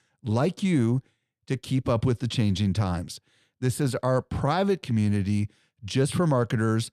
like you to keep up with the changing times. This is our private community just for marketers,